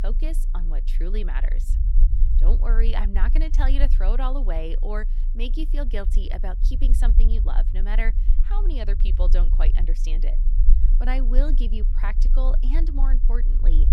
focus on what truly matters. Don't worry, I'm not going to tell you to throw it all away or make you feel guilty about keeping something you love, no matter how many other people don't quite understand it. But I will give you practical and more importantly,